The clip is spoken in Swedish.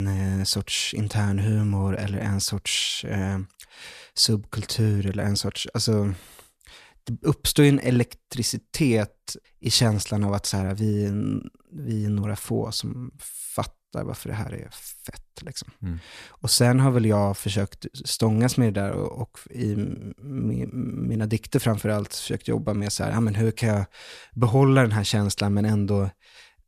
eh, sorts intern humor eller en sorts eh, subkultur eller en sorts, alltså, det uppstår ju en elektricitet i känslan av att så här, vi, vi är några få som fattar varför det här är fett. Liksom. Mm. Och sen har väl jag försökt stångas med det där och, och i mi, mina dikter framförallt försökt jobba med så här, ah, men hur kan jag behålla den här känslan men ändå